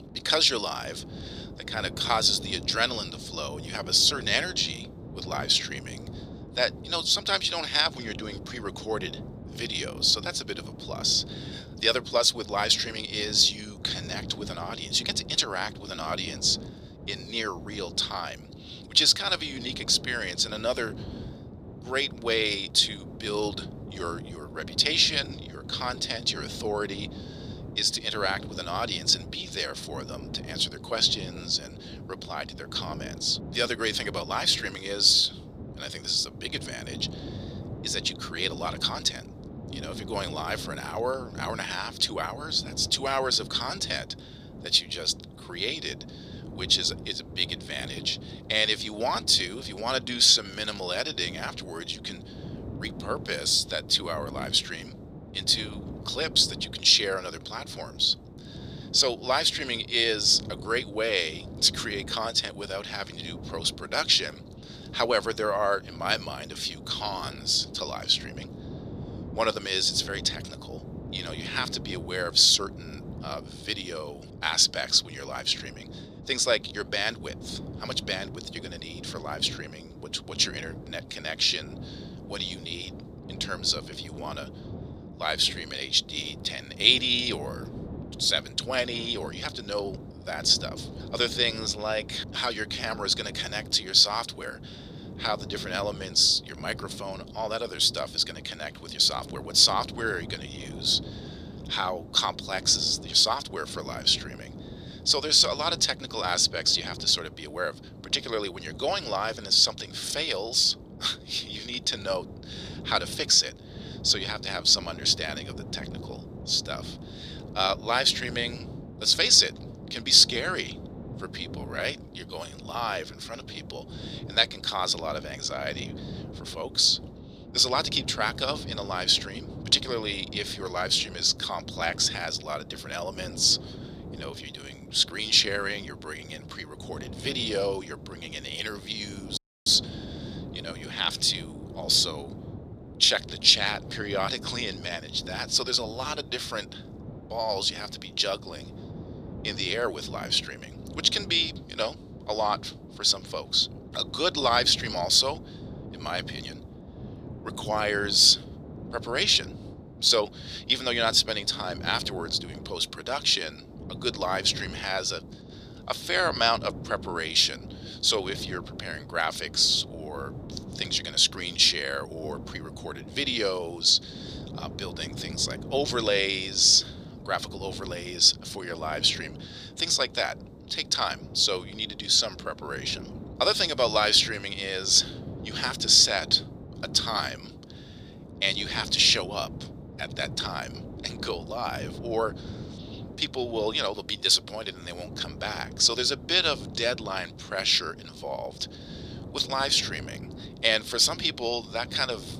because you're live, that kind of causes the adrenaline to flow, and you have a certain energy with live streaming that, you know, sometimes you don't have when you're doing pre recorded videos. So that's a bit of a plus. The other plus with live streaming is you connect with an audience. You get to interact with an audience in near real time, which is kind of a unique experience and another great way to build. Your, your reputation, your content, your authority is to interact with an audience and be there for them to answer their questions and reply to their comments The other great thing about live streaming is and I think this is a big advantage is that you create a lot of content you know if you're going live for an hour, hour and a half, two hours, that's two hours of content that you just created which is is a big advantage and if you want to, if you want to do some minimal editing afterwards you can, Repurpose that two hour live stream into clips that you can share on other platforms. So, live streaming is a great way to create content without having to do post production. However, there are, in my mind, a few cons to live streaming. One of them is it's very technical. You know, you have to be aware of certain uh, video aspects when you're live streaming, things like your bandwidth, how much bandwidth you're going to need for live streaming, which, what's your internet connection. What do you need in terms of if you want to live stream in HD 1080 or 720? Or you have to know that stuff. Other things like how your camera is going to connect to your software, how the different elements, your microphone, all that other stuff is going to connect with your software. What software are you going to use? How complex is your software for live streaming? So there's a lot of technical aspects you have to sort of be aware of, particularly when you're going live and if something fails you need to know how to fix it so you have to have some understanding of the technical stuff uh, live streaming let's face it can be scary for people right you're going live in front of people and that can cause a lot of anxiety for folks there's a lot to keep track of in a live stream particularly if your live stream is complex has a lot of different elements you know if you're doing screen sharing you're bringing in pre-recorded video you're bringing in interviews you know, you have to also check the chat periodically and manage that. So there's a lot of different balls you have to be juggling in the air with live streaming, which can be, you know, a lot for some folks. A good live stream also, in my opinion, requires preparation. So even though you're not spending time afterwards doing post production, a good live stream has a, a fair amount of preparation. So if you're preparing graphics or Things you're going to screen share or pre recorded videos, uh, building things like overlays, graphical overlays for your live stream, things like that take time. So you need to do some preparation. Other thing about live streaming is you have to set a time and you have to show up at that time and go live, or people will, you know, they'll be disappointed and they won't come back. So there's a bit of deadline pressure involved with live streaming. And for some people, that kind of